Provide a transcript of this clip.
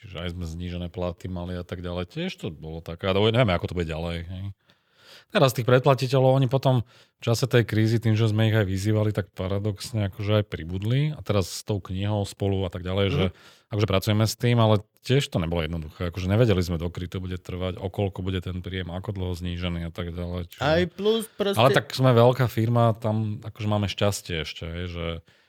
aj sme znížené platy mali a tak ďalej. Tiež to bolo také, nevieme ako to bude ďalej. Ne? Teraz tých predplatiteľov oni potom v čase tej krízy, tým, že sme ich aj vyzývali, tak paradoxne akože aj pribudli a teraz s tou knihou spolu a tak ďalej. Mm. že... Akože pracujeme s tým, ale tiež to nebolo jednoduché. Akože nevedeli sme, dokry to bude trvať, o koľko bude ten príjem, ako dlho znížený a tak ďalej. Aj čiže... plus proste... Ale tak sme veľká firma, tam akože máme šťastie ešte, že